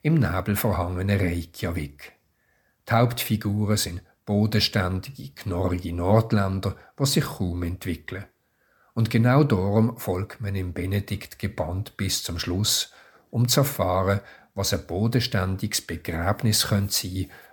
im Nabel verhangene Reykjavik. Die Hauptfiguren sind bodenständige, knorrige Nordländer, was sich kaum entwickeln. Und genau darum folgt man im gebannt bis zum Schluss, um zu erfahren, was ein bodenständiges Begräbnis sein könnte,